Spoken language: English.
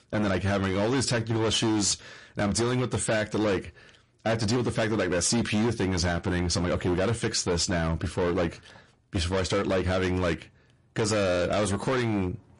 and then like having all these technical issues and I'm dealing with the fact that like. I have to deal with the fact that, like, that CPU thing is happening, so I'm like, okay, we gotta fix this now before, like, before I start, like, having, like, because, uh, I was recording,